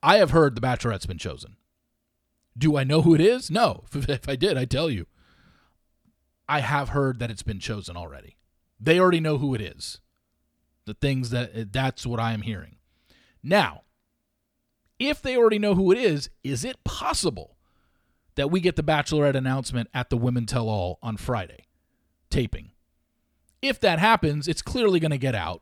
I have heard the Bachelorette's been chosen. Do I know who it is? No. If I did, I'd tell you. I have heard that it's been chosen already. They already know who it is. The things that, that's what I am hearing. Now, if they already know who it is, is it possible that we get the Bachelorette announcement at the Women Tell All on Friday taping? If that happens, it's clearly going to get out